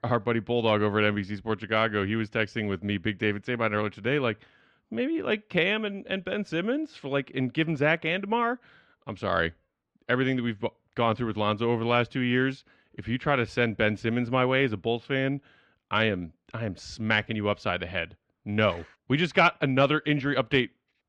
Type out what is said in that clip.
our buddy bulldog over at nbc sports chicago he was texting with me big david sabine earlier today like maybe like cam and, and ben simmons for like and given zach and Mar. i'm sorry everything that we've gone through with lonzo over the last two years if you try to send ben simmons my way as a bulls fan i am i am smacking you upside the head no we just got another injury update